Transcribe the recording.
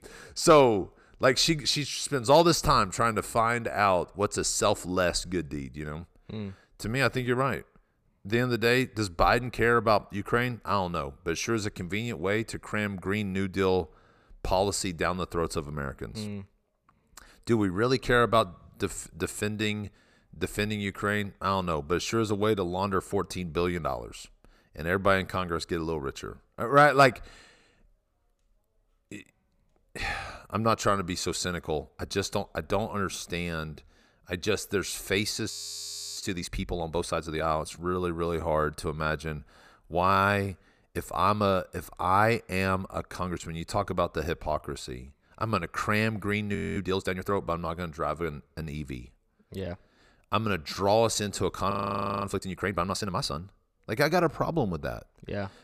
So like, she she spends all this time trying to find out what's a selfless good deed. You know, mm. to me, I think you're right. At the end of the day, does Biden care about Ukraine? I don't know, but it sure, is a convenient way to cram Green New Deal policy down the throats of Americans. Mm. Do we really care about def- defending? Defending Ukraine, I don't know, but it sure is a way to launder fourteen billion dollars, and everybody in Congress get a little richer, right? Like, I'm not trying to be so cynical. I just don't. I don't understand. I just there's faces to these people on both sides of the aisle. It's really, really hard to imagine why. If I'm a, if I am a congressman, you talk about the hypocrisy. I'm going to cram green new deals down your throat, but I'm not going to drive an, an EV. Yeah. I'm going to draw us into a conflict in Ukraine, but I'm not sending my son. Like I got a problem with that. Yeah.